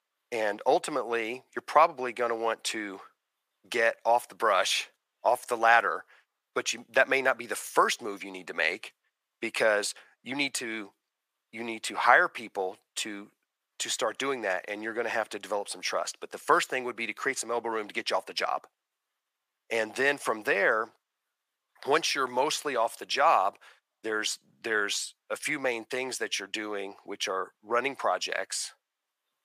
and ultimately you're probably going to want to get off the brush off the ladder but you, that may not be the first move you need to make because you need to you need to hire people to to start doing that and you're going to have to develop some trust but the first thing would be to create some elbow room to get you off the job and then from there once you're mostly off the job there's there's a few main things that you're doing which are running projects